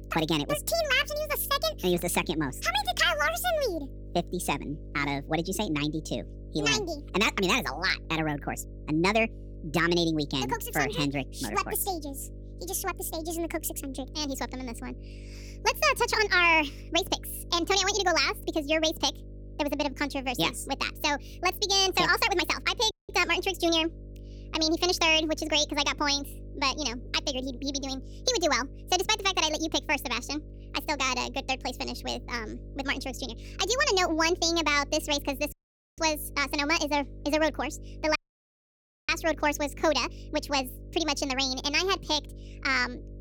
but again it 13 was 13 laps and he was the second and he was the second most. How many did Kyle Larson lead? Fifty-seven out of what did you say? Ninety-two. He ninety, learned. and that I mean that is a lot at a road course. Another dominating weekend. The Coke Six Hundred. Hendrick swept the stages. He just swept the stages in the Coke Six Hundred, and he swept them in this one. Let's uh, touch on our race picks, and Tony, I want you to go last because your race pick there was a bit of controversy yes. with that. So let's begin. Okay. So I'll start with myself. I picked uh, Martin Truex Jr. I mean, he finished third, which is great because I got points. But you know, I figured he'd he'd be doing he would do well. So despite the fact that I let you pick first, Sebastian, I still got a good third place finish with um with Martin Truex Jr. I do want to note one thing about this race because this was uh, Sonoma is a is a road course. The last road course was Coda, which was pretty much in the rain, and I had picked um.